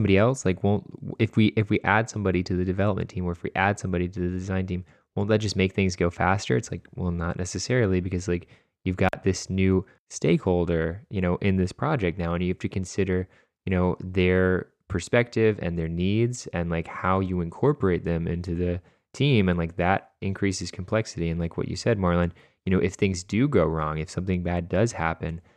else like won't if we if we add somebody to the development team or if we add somebody to the design team won't that just make things go faster it's like well not necessarily because like you've got this new stakeholder you know in this project now and you have to consider you know their perspective and their needs and like how you incorporate them into the team and like that increases complexity. and like what you said, Marlon, you know if things do go wrong, if something bad does happen,